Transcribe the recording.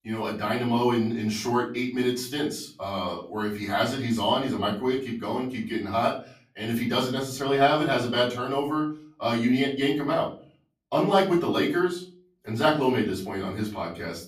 you know, a dynamo in, in short eight minute stints, uh, where if he has it, he's on, he's a microwave, keep going, keep getting hot. And if he doesn't necessarily have it, has a bad turnover, uh, you yank him out. Unlike with the Lakers, and Zach Lowe made this point on his podcast,